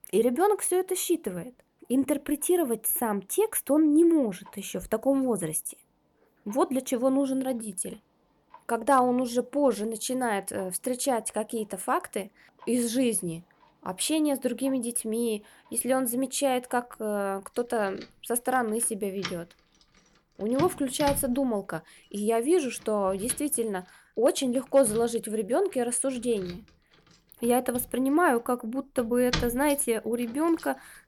И ребенок все это считывает. Интерпретировать сам текст он не может еще в таком возрасте. Вот для чего нужен родитель. Когда он уже позже начинает встречать какие-то факты из жизни, общение с другими детьми, если он замечает, как кто-то со стороны себя ведет. У него включается думалка. И я вижу, что действительно очень легко заложить в ребенке рассуждение. Я это воспринимаю, как будто бы это, знаете, у ребенка